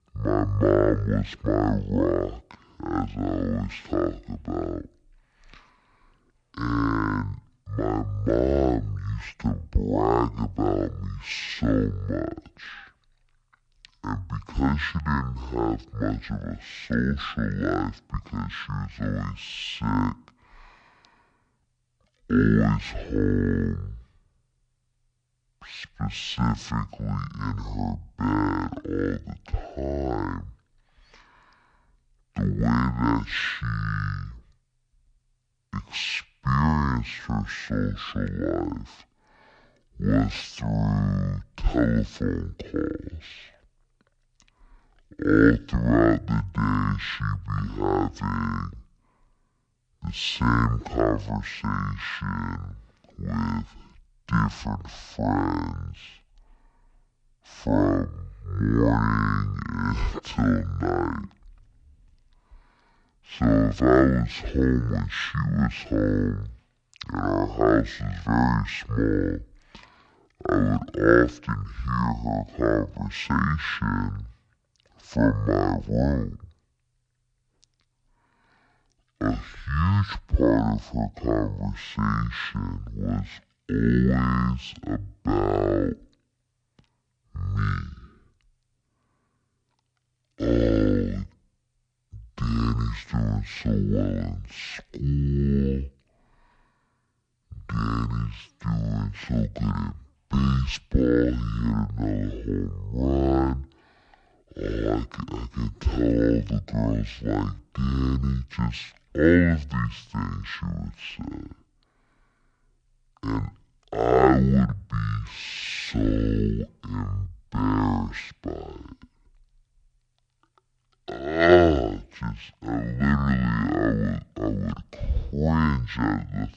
my mom was my rock, as I always talk about. And my mom used to brag about me so much. And because she didn't have much of a social life, because she was always sick, always home, specifically in her bed all the time, the way that she Experienced her social life was through telephone calls. All throughout the day, she'd be having the same conversation with different friends from morning until night. So if I was home when she was home and our house was very small, I would often hear her conversation from my room. A huge part of her conversation was always about me. Oh, Danny's doing so well in school. Danny's doing so good in baseball. He hit another home run. Oh, I, I can tell all the girls like Danny just all of these things she would say. And I would be so embarrassed by it. Ah, just I literally I would I would cringe at the